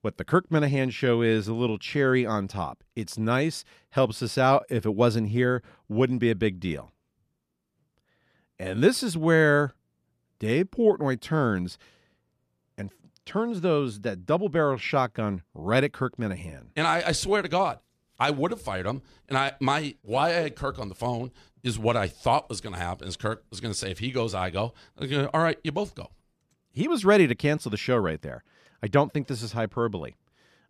What the Kirk Minahan show is a little cherry on top. It's nice, helps us out. If it wasn't here, wouldn't be a big deal. And this is where Dave Portnoy turns and turns those that double barrel shotgun right at Kirk Minahan. And I, I swear to God, I would have fired him. And I, my, why I had Kirk on the phone is what I thought was going to happen. Is Kirk was going to say if he goes, I go. I was say, All right, you both go. He was ready to cancel the show right there. I don't think this is hyperbole.